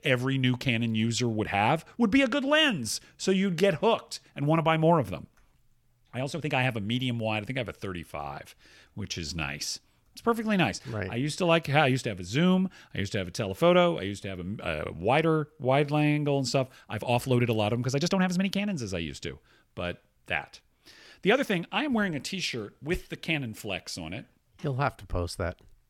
every new Canon user would have would be a good lens. So you'd get hooked and want to buy more of them. I also think I have a medium wide. I think I have a 35, which is nice. It's perfectly nice. I used to like how I used to have a zoom. I used to have a telephoto. I used to have a a wider, wide angle and stuff. I've offloaded a lot of them because I just don't have as many Canons as I used to but that. The other thing, I am wearing a t-shirt with the Canon Flex on it. He'll have to post that.